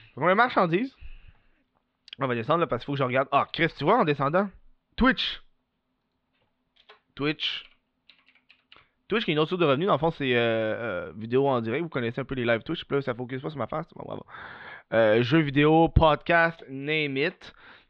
Donc, les marchandises on va descendre là parce qu'il faut que je regarde ah Chris tu vois en descendant Twitch Twitch Twitch qui est une autre source de revenus dans le fond c'est euh, euh, vidéo en direct vous connaissez un peu les live Twitch plus ça focus pas sur ma face bon, euh, je vidéo podcast name it